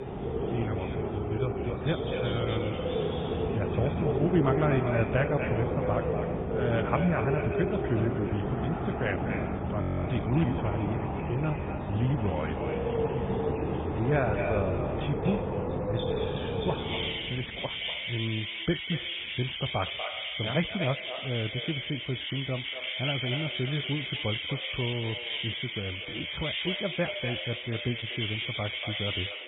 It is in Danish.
det er en af vores ø, lytter gjort her. Øhm, ja, Thorsten. Obi mangler en uh, backup på Vensterbak. Uh, ham her, han er begyndt at følge OB på Instagram. parentes muligvis, for at de, han kender Leroy. Og det er altså Tibu Lesquois. Lesquois. En belgisk vensterbak, som ja. rigtig nok, øh, det kan vi se på et screendump, han er altså inde og følge Odense Boldklub på Instagram. Det tror jeg ikke er hver dag, at øh, belgiske vensterbaks, de gør det.